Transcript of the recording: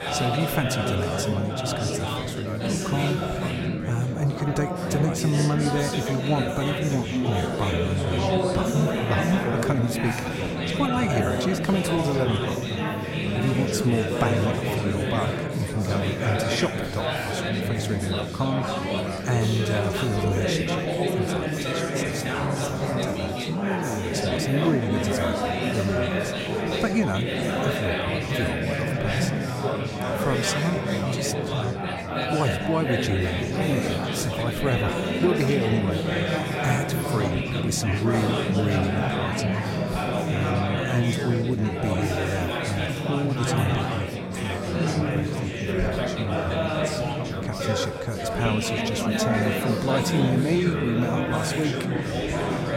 so if you fancy donating some money just go to thefaceradio.com um, and you can do- donate some money there if you want but if you want more bung bung bung I can't even speak it's quite late here actually it's coming towards 11 o'clock at night if you want some more bang for your buck you can go into shop shop.thefaceradio.com and uh, for your donations you can get things like t-shirts and slip mats and tote bags and all the bits and more some really good designs in there there really is but you know if you're if you're a well-off person, throw us some money. Just you know, why why would you need it? We could survive forever. we'll be here anyway, ad free with some really really good quality. Um, and we wouldn't be here without uh, all the time people give from the production crew. Thank you very much, you guys. Captainship Curtis Powers, who's just returned from Blighty near me. We met up last week.